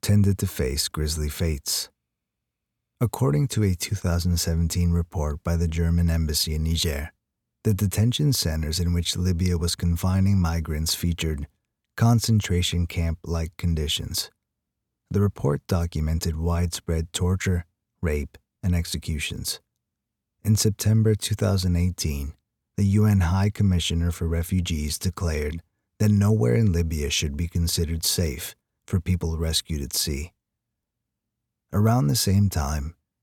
tended to face grisly fates. According to a 2017 report by the German embassy in Niger, the detention centers in which Libya was confining migrants featured concentration camp like conditions. The report documented widespread torture, rape, and executions. In September 2018, the UN High Commissioner for Refugees declared that nowhere in Libya should be considered safe for people rescued at sea. Around the same time,